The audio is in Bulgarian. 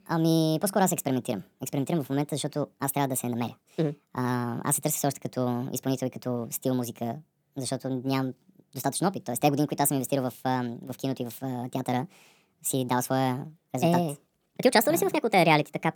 Ами, по-скоро аз експериментирам. Експериментирам в момента, защото аз трябва да се намеря. Uh-huh. А, аз се търся все още като изпълнител и като стил музика, защото нямам достатъчно опит. Тоест, те години, които аз съм инвестирал в, в киното и в, в театъра, си дава своя резултат. Е, е, е. а ти участвал ли си а, в някои от тези реалити,